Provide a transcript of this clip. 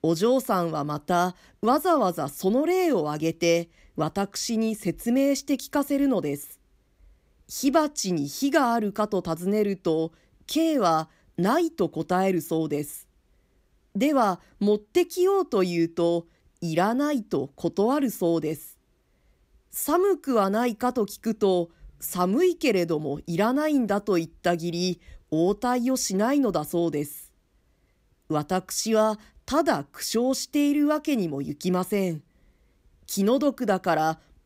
お嬢さんはまたわざわざその例を挙げて私に説明して聞かせるのです火鉢に火があるかと尋ねると K はないと答えるそうですでは持ってきようというといらないと断るそうです寒くはないかと聞くと寒いけれどもいらないんだと言ったぎり応対をしないのだそうです私はただ苦笑しているわけにも行きません気の毒だから